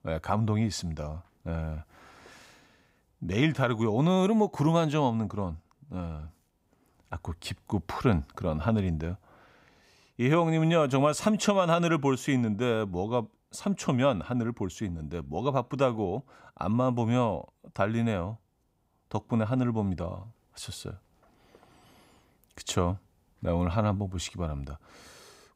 감동이 있습니다. 네, 매일 다르고요 오늘은 뭐 구름 한점 없는 그런, 예. 아, 그 깊고 푸른 그런 하늘인데요. 이 형님은요, 정말 3초만 하늘을 볼수 있는데, 뭐가, 3초면 하늘을 볼수 있는데, 뭐가 바쁘다고, 안만보며 달리네요. 덕분에 하늘을 봅니다. 하셨어요. 그쵸. 나 네, 오늘 하늘한번 보시기 바랍니다.